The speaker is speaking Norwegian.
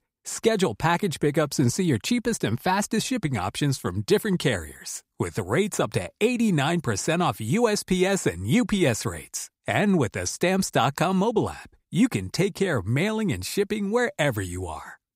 Schedule package pickups and see your cheapest and fastest shipping options from different carriers. With rates up to 89% off USPS and UPS rates. And with the Stamps.com mobile app, you can take care of mailing and shipping wherever you are.